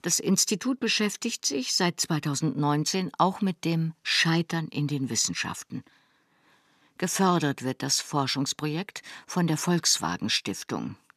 Das Institut beschäftigt sich seit 2019 auch mit dem Scheitern in den Wissenschaften. Gefördert wird das Forschungsprojekt von der Volkswagen-Stiftung,